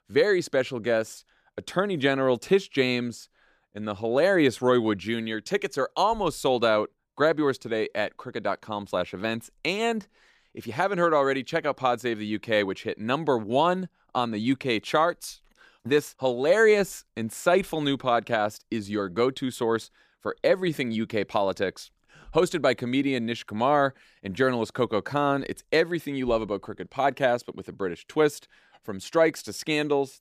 very special guests, Attorney General Tish James and the hilarious Roy Wood Jr. Tickets are almost sold out. Grab yours today at cricket.com slash events. And if you haven't heard already, check out Pod Save the UK, which hit number one on the UK charts. This hilarious, insightful new podcast is your go-to source for everything UK politics. Hosted by comedian Nish Kumar and journalist Coco Khan, it's everything you love about crooked podcasts, but with a British twist, from strikes to scandals,